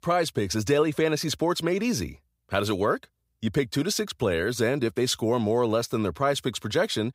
Prize Picks is daily fantasy sports made easy. How does it work? You pick two to six players, and if they score more or less than their prize picks projection,